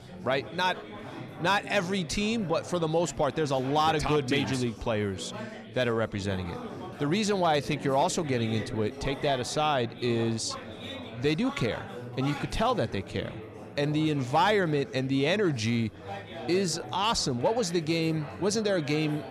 right? Not not every team, but for the most part there's a lot the of good teams. major league players that are representing it." The reason why I think you're also getting into it, take that aside, is they do care and you could tell that they care and the environment and the energy is awesome. What was the game? Wasn't there a game